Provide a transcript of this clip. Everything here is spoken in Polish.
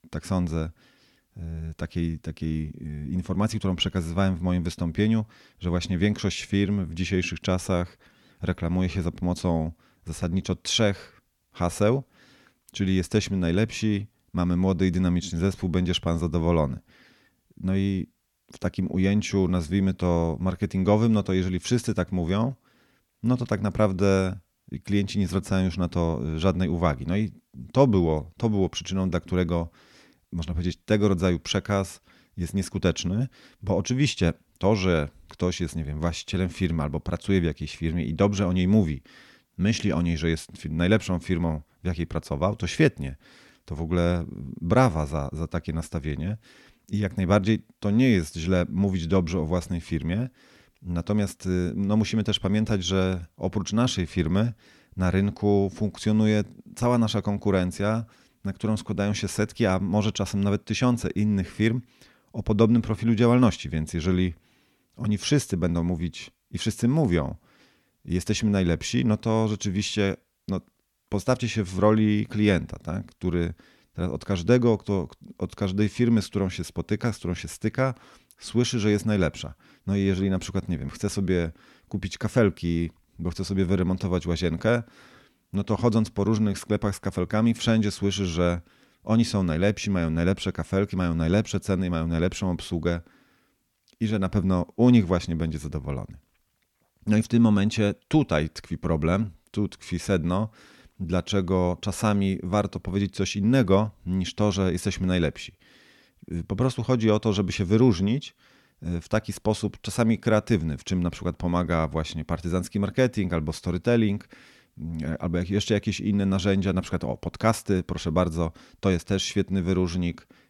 tak sądzę, takiej, takiej informacji, którą przekazywałem w moim wystąpieniu, że właśnie większość firm w dzisiejszych czasach reklamuje się za pomocą zasadniczo trzech haseł, czyli jesteśmy najlepsi, mamy młody i dynamiczny zespół, będziesz pan zadowolony. No i w takim ujęciu nazwijmy to marketingowym, no to jeżeli wszyscy tak mówią, no to tak naprawdę klienci nie zwracają już na to żadnej uwagi. No i to było, to było przyczyną, dla którego można powiedzieć tego rodzaju przekaz jest nieskuteczny, bo oczywiście to, że ktoś jest, nie wiem, właścicielem firmy albo pracuje w jakiejś firmie i dobrze o niej mówi, myśli o niej, że jest najlepszą firmą, w jakiej pracował, to świetnie, to w ogóle brawa za, za takie nastawienie. I jak najbardziej to nie jest źle mówić dobrze o własnej firmie, natomiast no, musimy też pamiętać, że oprócz naszej firmy na rynku funkcjonuje cała nasza konkurencja, na którą składają się setki, a może czasem nawet tysiące innych firm o podobnym profilu działalności. Więc jeżeli oni wszyscy będą mówić i wszyscy mówią, jesteśmy najlepsi, no to rzeczywiście no, postawcie się w roli klienta, tak? który Teraz od każdego, kto, od każdej firmy, z którą się spotyka, z którą się styka, słyszy, że jest najlepsza. No i jeżeli na przykład nie wiem, chce sobie kupić kafelki, bo chce sobie wyremontować łazienkę, no to chodząc po różnych sklepach z kafelkami, wszędzie słyszy, że oni są najlepsi, mają najlepsze kafelki, mają najlepsze ceny, mają najlepszą obsługę i że na pewno u nich właśnie będzie zadowolony. No i w tym momencie tutaj tkwi problem, tu tkwi sedno, Dlaczego czasami warto powiedzieć coś innego, niż to, że jesteśmy najlepsi? Po prostu chodzi o to, żeby się wyróżnić w taki sposób czasami kreatywny, w czym na przykład pomaga właśnie partyzancki marketing albo storytelling, albo jeszcze jakieś inne narzędzia, na przykład o, podcasty. Proszę bardzo, to jest też świetny wyróżnik